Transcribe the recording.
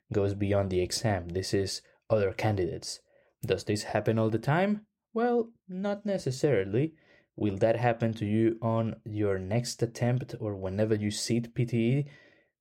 goes beyond the exam this is other candidates does this happen all the time well not necessarily will that happen to you on your next attempt or whenever you sit PTE